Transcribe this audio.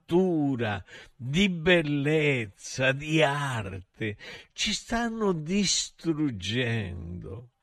di bellezza, di arte. Ci stanno distruggendo.